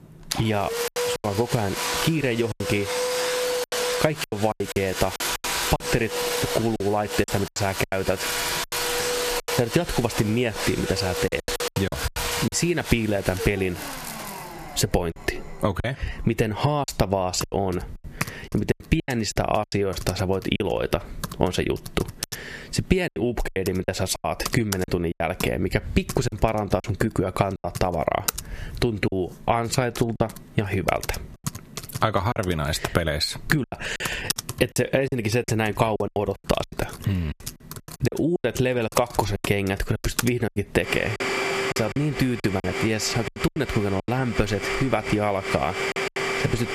Ja sulla on koko ajan kiire johonkin. Kaikki on vaikeeta. Patterit kuluu laitteesta, mitä sä käytät. Sä et jatkuvasti miettiä, mitä sä teet. Joo. Niin siinä piilee tämän pelin se pointti. Okei. Okay. Miten haastavaa se on. Ja miten pienistä asioista sä voit iloita. On se juttu. Se pieni upgrade, mitä sä saat kymmenen tunnin jälkeen, mikä pikkusen parantaa sun kykyä kantaa tavaraa. Tuntuu ansaitulta ja hyvältä. Aika harvinaista peleissä. Kyllä. Se, ensinnäkin se, että se näin kauan odottaa sitä. Mm. Ne uudet level kakkosen kengät, kun ne pystyt vihdoinkin tekemään, niin sä oot niin tyytyväinen, että yes, oikein tunnet, kuinka ne on lämpöiset, hyvät jalkaa. se pystyt